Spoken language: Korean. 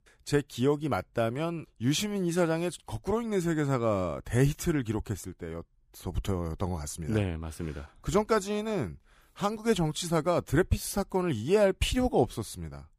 제 기억이 맞다면 유시민 이사장의 거꾸로 있는 세계사가 대히트를 기록했을 때요. 부터였던 것 같습니다 네, 맞습니다. 그전까지는 한국의 정치사가 드레피스 사건을 이해할 필요가 없었습니다